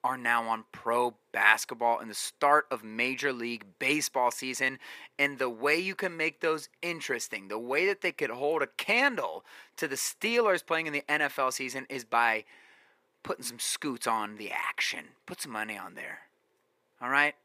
are now on pro basketball in the start of Major League Baseball season. And the way you can make those interesting, the way that they could hold a candle to the Steelers playing in the NFL season is by. Putting some scoots on the action. Put some money on there. All right?